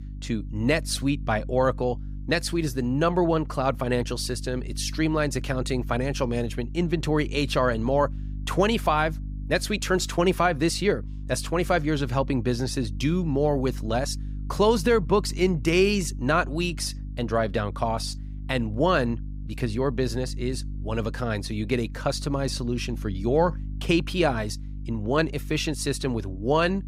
to NetSuite by Oracle. NetSuite is the number one cloud financial system. It streamlines accounting, financial management, inventory, HR, and more. 25, NetSuite turns 25 this year. That's 25 years of helping businesses do more with less, close their books in days, not weeks, and drive down costs. And one, because your business is one of a kind. So you get a customized solution for your business, kpis in one efficient system with one